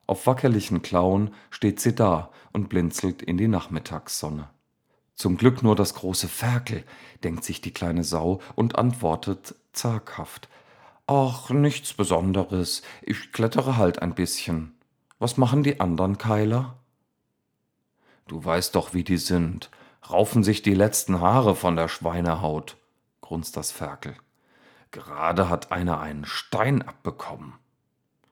Auf wackerlichen Klauen steht sie da und blinzelt in die Nachmittagssonne. Zum Glück nur das große Ferkel, denkt sich die kleine Sau und antwortet zaghaft, Ach nichts besonderes ich klettere halt ein bisschen was machen die anderen keiler du weißt doch wie die sind raufen sich die letzten haare von der schweinehaut grunzt das ferkel gerade hat einer einen stein abbekommen